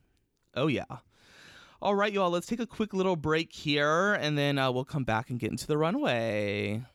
Oh, yeah. All right, y'all. Let's take a quick little break here and then uh, we'll come back and get into the runway.